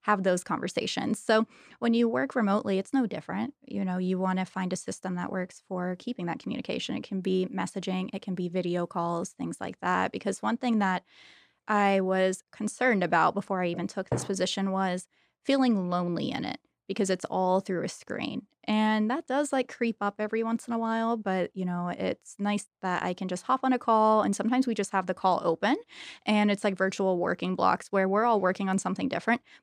have those conversations. So, when you work remotely, it's no different. You know, you want to find a system that works for keeping that communication. It can be messaging, it can be video calls, things like that. Because one thing that I was concerned about before I even took this position was feeling lonely in it. Because it's all through a screen. And that does like creep up every once in a while, but you know, it's nice that I can just hop on a call. And sometimes we just have the call open and it's like virtual working blocks where we're all working on something different,